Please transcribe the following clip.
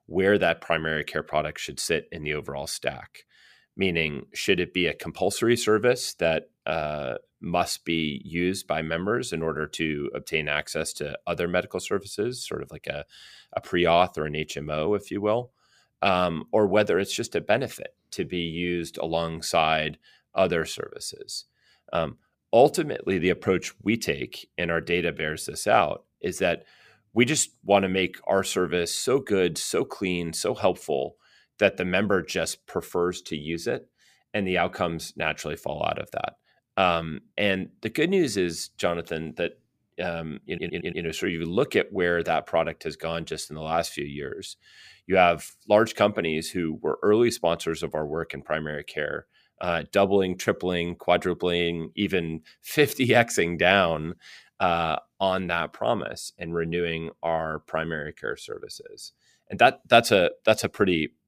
where that primary care product should sit in the overall stack meaning should it be a compulsory service that uh, must be used by members in order to obtain access to other medical services, sort of like a, a pre-auth or an HMO, if you will, um, or whether it's just a benefit to be used alongside other services. Um, ultimately, the approach we take, and our data bears this out, is that we just want to make our service so good, so clean, so helpful that the member just prefers to use it, and the outcomes naturally fall out of that. Um, and the good news is Jonathan that um you know so you look at where that product has gone just in the last few years you have large companies who were early sponsors of our work in primary care uh doubling tripling quadrupling even fifty xing down uh on that promise and renewing our primary care services and that that's a that's a pretty